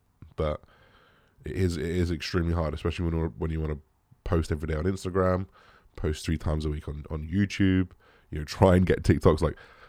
but it is it is extremely hard especially when when you want to post every day on Instagram, post three times a week on on YouTube, you know, try and get TikToks like